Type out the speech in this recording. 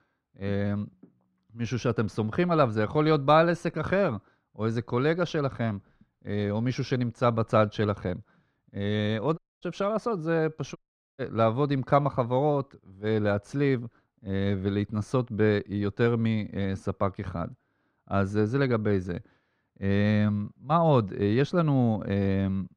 מישהו שאתם סומכים עליו, זה יכול להיות בעל עסק אחר, או איזה קולגה שלכם. או מישהו שנמצא בצד שלכם. עוד שאפשר לעשות זה פשוט לעבוד עם כמה חברות ולהצליב ולהתנסות ביותר מספק אחד. אז זה לגבי זה. מה עוד? יש לנו